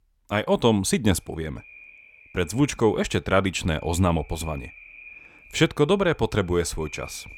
Aj o tom si dnes povieme. Pred zvučkou ešte tradičné oznámo pozvanie. Všetko dobré potrebuje svoj čas.